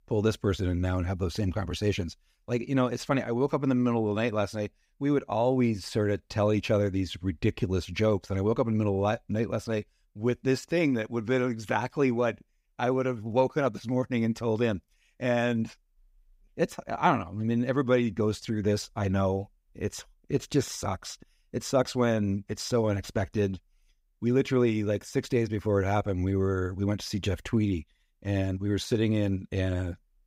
pull this person in now and have those same conversations. Like, you know, it's funny. I woke up in the middle of the night last night. We would always sort of tell each other these ridiculous jokes. And I woke up in the middle of the night last night with this thing that would have been exactly what I would have woken up this morning and told him. And it's, I don't know. I mean, everybody goes through this. I know it's. It just sucks. It sucks when it's so unexpected. We literally like 6 days before it happened, we were we went to see Jeff Tweedy and we were sitting in, in a